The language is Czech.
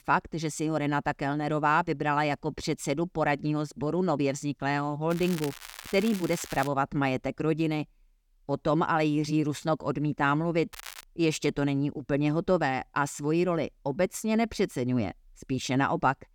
fakt, že si ho Renata Kellnerová vybrala jako předsedu poradního sboru nově vzniklého holdingu, který bude spravovat majetek rodiny. O tom ale Jiří Rusnok odmítá mluvit. Ještě to není úplně hotové a svoji roli obecně nepřeceňuje. Spíše naopak.